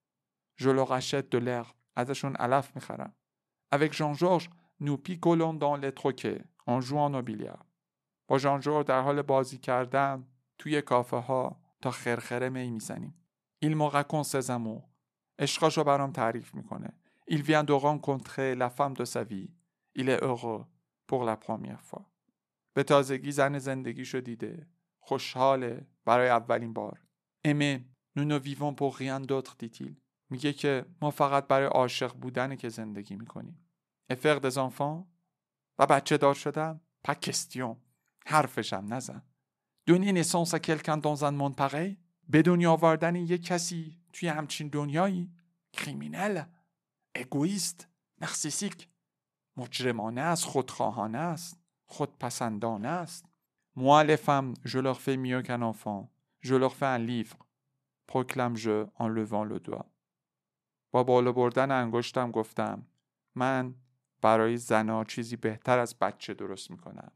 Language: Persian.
جلو قشت دو ازشون علف میخرن اوک جان جورج نو پی گلون دان لتروکه ان جوان و با جان در حال بازی کردن توی کافه ها تا خرخره ای میمیزنیم ایل مغکون سزمو اشقاشو برام تعریف میکنه il vient de rencontrer la femme de sa vie il est heureux pour la première fois mais se gizane n'est ni guichet d'idées rocheleu barra à valinborgh eh même nous vivons pour rien d'autre dit-il mais que que mon farrad badere au cher budanik et faire des enfants pas battre notre dame pas question harfe jamnazar donnez naissance à quelqu'un dans un monde pareil bedouin ou verdani j'écasse tu aimes chindoniol criminel اگویست، نخصیسیک، مجرمانه است، خودخواهانه است، خودپسندانه است. موالفم جلوخفه میو کن آفان، جلوخفه ان لیفر، پرکلم جه ان لوان لدوا. لو با بالا بردن انگشتم گفتم، من برای زنا چیزی بهتر از بچه درست میکنم.